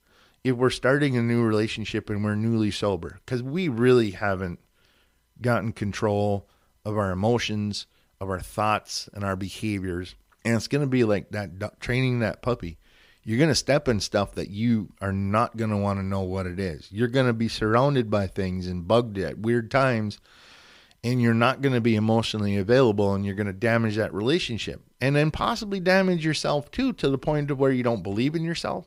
if we're starting a new relationship and we're newly sober because we really haven't gotten control of our emotions, of our thoughts, and our behaviors. And it's going to be like that training that puppy you're going to step in stuff that you are not going to want to know what it is you're going to be surrounded by things and bugged at weird times and you're not going to be emotionally available and you're going to damage that relationship and then possibly damage yourself too to the point of where you don't believe in yourself